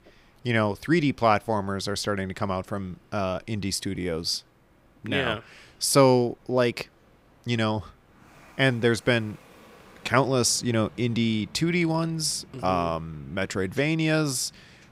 you know, 3D platformers are starting to come out from uh, indie studios now. Yeah. So, like, you know, and there's been countless, you know, indie 2D ones, mm-hmm. um, Metroidvanias,